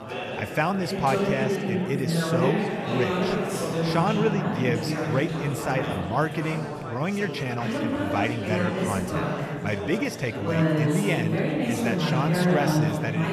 I found this podcast and it is so rich. Sean really gives great insight on marketing, growing your channel, and providing better content. My biggest takeaway in the end is that Sean stresses that